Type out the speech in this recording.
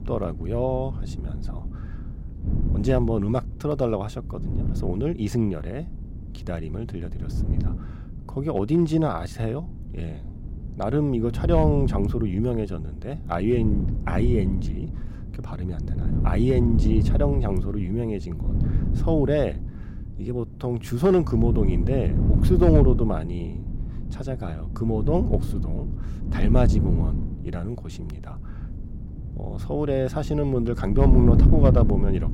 하시면서. 언제 한번 음악 틀어달라고 하셨거든요. 그래서 오늘 이승열의 기다림을 들려드렸습니다. 거기 어딘지는 아세요? 예. 나름 이거 촬영 장소로 유명해졌는데, IN, ING. 그게 발음이 안 되나요? i g 촬영 장소로 유명해진 곳 서울에 이게 보통 주소는 금호동인데 옥수동으로도 많이 찾아가요 금호동, 옥수동, 달마지공원이라는 곳입니다 어, 서울에 사시는 분들 강변북로 타고 가다 보면